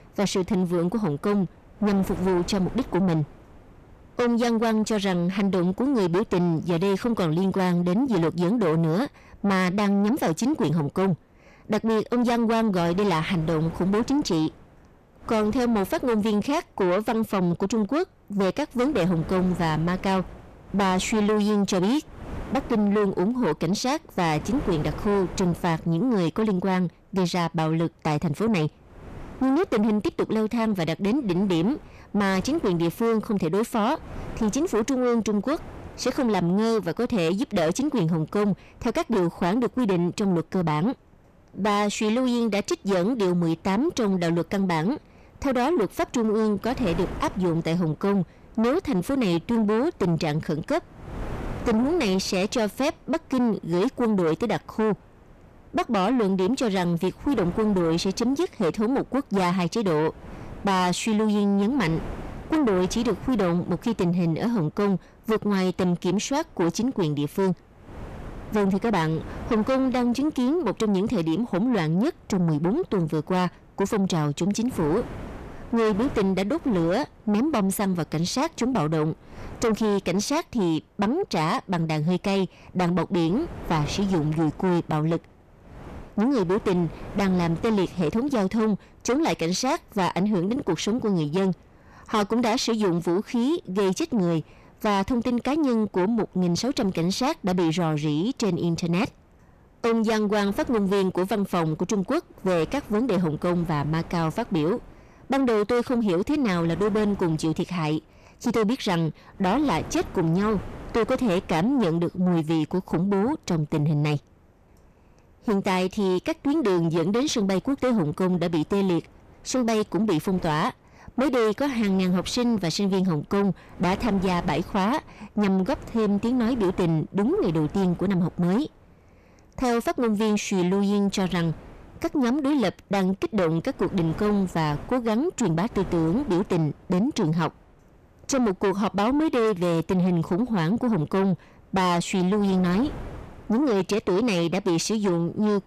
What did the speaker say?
và sự thịnh vượng của Hồng Kông nhằm phục vụ cho mục đích của mình. Ông Giang Quang cho rằng hành động của người biểu tình giờ đây không còn liên quan đến dự luật dẫn độ nữa mà đang nhắm vào chính quyền Hồng Kông. Đặc biệt, ông Giang Quang gọi đây là hành động khủng bố chính trị. Còn theo một phát ngôn viên khác của văn phòng của Trung Quốc về các vấn đề Hồng Kông và Ma Cao, bà Xu Lu Ying cho biết, Bắc Kinh luôn ủng hộ cảnh sát và chính quyền đặc khu trừng phạt những người có liên quan gây ra bạo lực tại thành phố này. Nhưng nếu tình hình tiếp tục leo thang và đạt đến đỉnh điểm mà chính quyền địa phương không thể đối phó, thì chính phủ Trung ương Trung Quốc sẽ không làm ngơ và có thể giúp đỡ chính quyền Hồng Kông theo các điều khoản được quy định trong luật cơ bản. Bà Xu Lưu Yên đã trích dẫn Điều 18 trong Đạo luật căn bản. Theo đó, luật pháp Trung ương có thể được áp dụng tại Hồng Kông nếu thành phố này tuyên bố tình trạng khẩn cấp. Tình huống này sẽ cho phép Bắc Kinh gửi quân đội tới đặc khu, Bác bỏ luận điểm cho rằng việc huy động quân đội sẽ chấm dứt hệ thống một quốc gia hai chế độ. Bà Shui Lu Ying nhấn mạnh, quân đội chỉ được huy động một khi tình hình ở Hồng Kông vượt ngoài tầm kiểm soát của chính quyền địa phương. Vâng thưa các bạn, Hồng Kông đang chứng kiến một trong những thời điểm hỗn loạn nhất trong 14 tuần vừa qua của phong trào chống chính phủ. Người biểu tình đã đốt lửa, ném bom xăng vào cảnh sát chống bạo động, trong khi cảnh sát thì bắn trả bằng đạn hơi cay, đạn bọc biển và sử dụng dùi cui bạo lực những người biểu tình đang làm tê liệt hệ thống giao thông, chống lại cảnh sát và ảnh hưởng đến cuộc sống của người dân. Họ cũng đã sử dụng vũ khí gây chết người và thông tin cá nhân của 1.600 cảnh sát đã bị rò rỉ trên Internet. Ông Giang Quang, phát ngôn viên của văn phòng của Trung Quốc về các vấn đề Hồng Kông và Macau phát biểu, Ban đầu tôi không hiểu thế nào là đôi bên cùng chịu thiệt hại. Khi tôi biết rằng đó là chết cùng nhau, tôi có thể cảm nhận được mùi vị của khủng bố trong tình hình này. Hiện tại thì các tuyến đường dẫn đến sân bay quốc tế Hồng Kông đã bị tê liệt, sân bay cũng bị phong tỏa. Mới đây có hàng ngàn học sinh và sinh viên Hồng Kông đã tham gia bãi khóa nhằm góp thêm tiếng nói biểu tình đúng ngày đầu tiên của năm học mới. Theo phát ngôn viên Xu Lu Yên cho rằng, các nhóm đối lập đang kích động các cuộc đình công và cố gắng truyền bá tư tưởng biểu tình đến trường học. Trong một cuộc họp báo mới đây về tình hình khủng hoảng của Hồng Kông, bà Xu Lu Yên nói, những người trẻ tuổi này đã bị sử dụng như